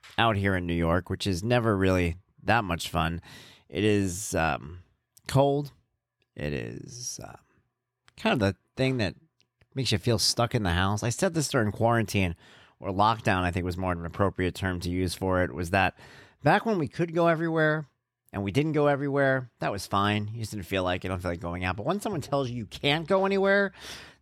out here in New York, which is never really that much fun. It is um, cold. It is uh, kind of the thing that makes you feel stuck in the house. I said this during quarantine or lockdown, I think was more of an appropriate term to use for it, was that back when we could go everywhere, and we didn't go everywhere. That was fine. You just didn't feel like it. I don't feel like going out. But when someone tells you you can't go anywhere,